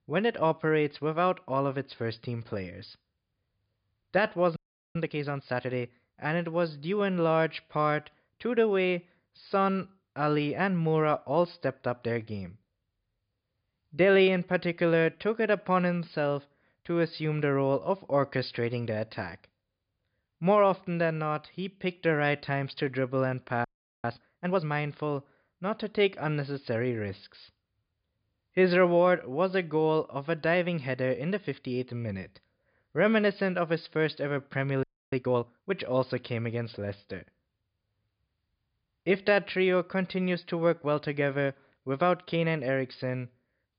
when it operates without all of its first team players. That wasn't the case on Saturday, and it was due in large part to the way Son, Ali, and Mura all stepped up their game. Deli, in particular, took it upon himself to assume the role of orchestrating the attack. More often than not, he picked the right times to dribble and pass, and was mindful not to take unnecessary risks. His reward was a goal of a diving header in the 58th minute, reminiscent of his first ever Premier League goal, which also came against Leicester. If that trio continues to work well together without Kane and Eriksson,